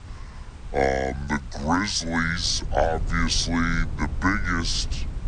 Um, the grizzlies obviously the biggest